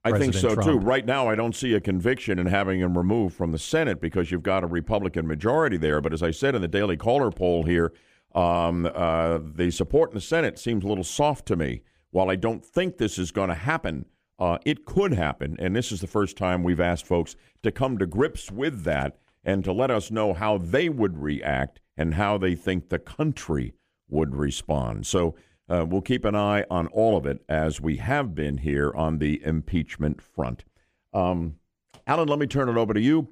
I think so, Trump. too. Right now, I don't see a conviction in having him removed from the Senate, because you've got a Republican majority there, but as I said in the Daily Caller poll here, um, uh, the support in the Senate seems a little soft to me. While I don't think this is going to happen, uh, it could happen, and this is the first time we've asked folks to come to grips with that, and to let us know how they would react, and how they think the country would respond. So, uh, we'll keep an eye on all of it as we have been here on the impeachment front. Um, Alan, let me turn it over to you.